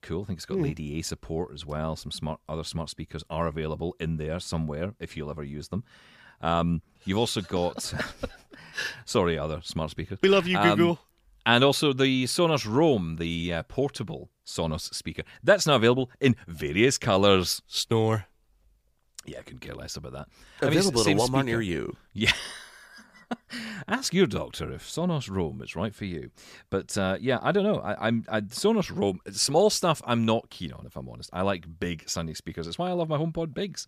cool. I think it's got mm. Lady A support as well. Some smart other smart speakers are available in there somewhere if you'll ever use them. Um, you've also got sorry, other smart speakers. We love you, Google. Um, and also the Sonos Roam, the uh, portable Sonos speaker. That's now available in various colors. Snore. Yeah, I couldn't care less about that. Available to Walmart near you. Yeah. Ask your doctor if Sonos Roam is right for you. But uh, yeah, I don't know. I, I'm I, Sonos Roam, small stuff I'm not keen on, if I'm honest. I like big, sunny speakers. That's why I love my HomePod Bigs.